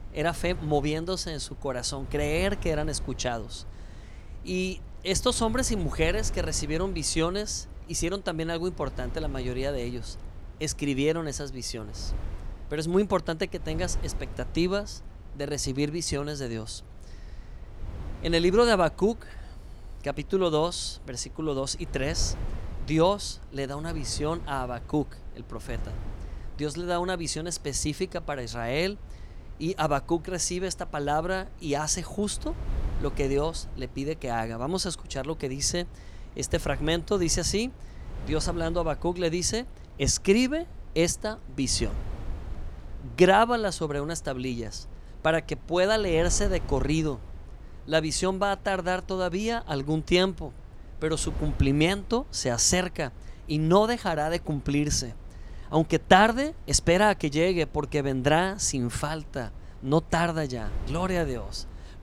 Era fe moviéndose en su corazón creer que eran escuchados. Y estos hombres y mujeres que recibieron visiones hicieron también algo importante la mayoría de ellos, escribieron esas visiones. Pero es muy importante que tengas expectativas de recibir visiones de Dios. En el libro de Habacuc, capítulo 2, versículo 2 y 3, Dios le da una visión a Habacuc, el profeta. Dios le da una visión específica para Israel y Abacuc recibe esta palabra y hace justo lo que Dios le pide que haga. Vamos a escuchar lo que dice este fragmento. Dice así, Dios hablando a Abacuc le dice, escribe esta visión. Grábala sobre unas tablillas para que pueda leerse de corrido. La visión va a tardar todavía algún tiempo, pero su cumplimiento se acerca y no dejará de cumplirse. Aunque tarde, espera a que llegue porque vendrá sin falta. No tarda ya. Gloria a Dios.